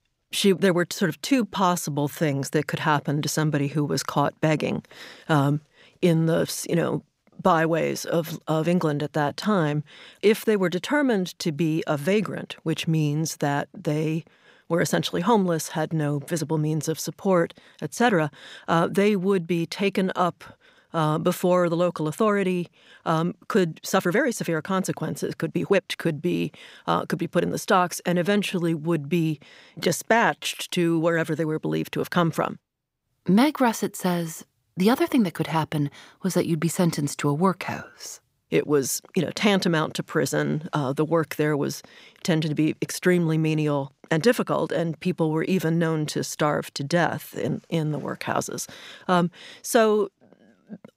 she, there were sort of two possible things that could happen to somebody who was caught begging um, in the you know byways of of England at that time, if they were determined to be a vagrant, which means that they were essentially homeless, had no visible means of support, etc, uh, they would be taken up uh, before the local authority, um, could suffer very severe consequences, could be whipped, could be, uh, could be put in the stocks, and eventually would be dispatched to wherever they were believed to have come from. Meg Russett says the other thing that could happen was that you'd be sentenced to a workhouse. It was, you know, tantamount to prison. Uh, the work there was tended to be extremely menial and difficult, and people were even known to starve to death in, in the workhouses. Um, so